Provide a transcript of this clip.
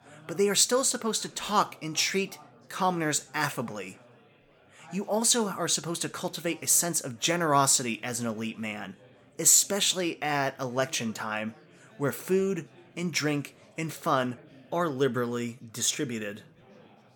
but they are still supposed to talk and treat commoners affably. You also are supposed to cultivate a sense of generosity as an elite man, especially at election time, where food and drink and fun are liberally distributed.